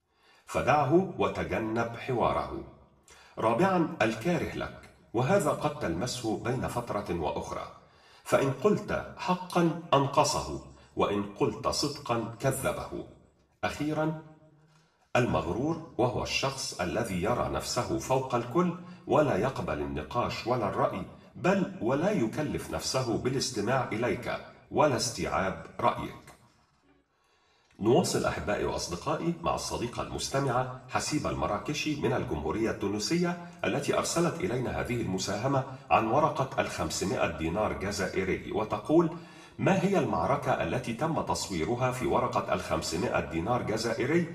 فدعه وتجنب حواره. رابعا الكاره لك، وهذا قد تلمسه بين فترة وأخرى، فإن قلت حقا أنقصه، وإن قلت صدقا كذبه. أخيرا المغرور وهو الشخص الذي يرى نفسه فوق الكل ولا يقبل النقاش ولا الرأي بل ولا يكلف نفسه بالاستماع إليك ولا استيعاب رأيك. نواصل أحبائي وأصدقائي مع الصديقة المستمعة حسيبة المراكشي من الجمهورية التونسية التي أرسلت إلينا هذه المساهمة عن ورقة الخمسمائة دينار جزائري وتقول ما هي المعركة التي تم تصويرها في ورقة الخمسمائة دينار جزائري